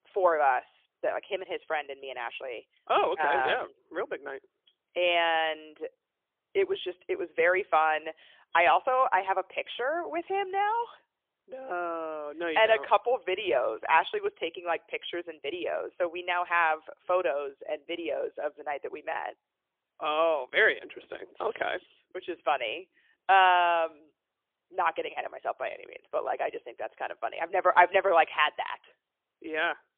four of us, that like him and his friend and me and Ashley. Oh, okay. Um, yeah. Real big night. And it was just it was very fun. I also I have a picture with him now. No, oh, no, you and don't. a couple of videos. Ashley was taking like pictures and videos. So we now have photos and videos of the night that we met. Oh, very interesting. Okay. Which is funny. Um not getting ahead of myself by any means, but like I just think that's kind of funny. I've never I've never like had that. Yeah.